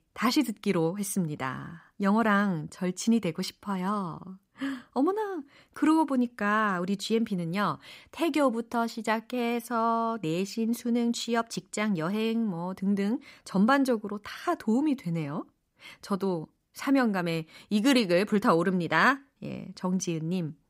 다시 듣기로 했습니다. 영어랑 절친이 되고 싶어요. 어머나! 그러고 보니까 우리 GMP는요, 태교부터 시작해서, 내신, 수능, 취업, 직장, 여행, 뭐, 등등 전반적으로 다 도움이 되네요. 저도 사명감에 이글이글 불타오릅니다. 예, 정지은님.